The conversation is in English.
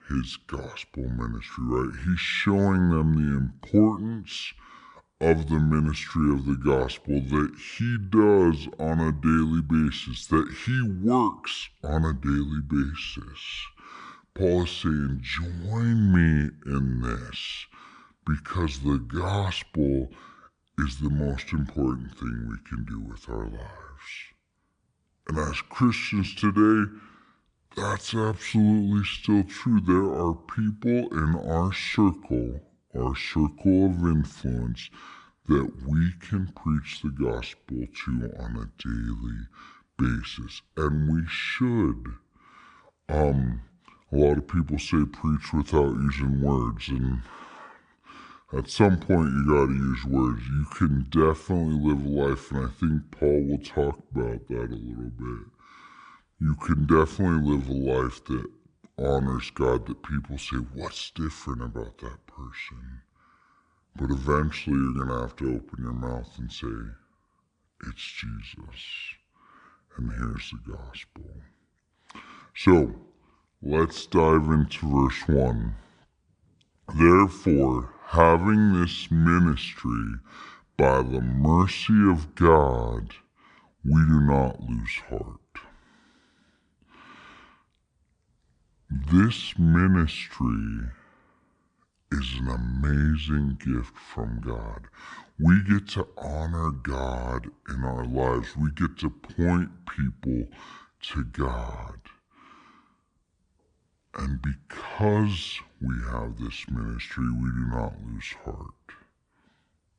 his gospel ministry, right? He's showing them the importance of the ministry of the gospel that he does on a daily basis, that he works on a daily basis. Paul is saying, Join me in this because the gospel is. Is the most important thing we can do with our lives. And as Christians today, that's absolutely still true. There are people in our circle, our circle of influence, that we can preach the gospel to on a daily basis. And we should. Um, A lot of people say preach without using words. And at some point, you got to use words. You can definitely live a life, and I think Paul will talk about that a little bit. You can definitely live a life that honors God, that people say, what's different about that person? But eventually, you're going to have to open your mouth and say, It's Jesus. And here's the gospel. So let's dive into verse one. Therefore, having this ministry by the mercy of God, we do not lose heart. This ministry is an amazing gift from God. We get to honor God in our lives, we get to point people to God. And because we have this ministry, we do not lose heart.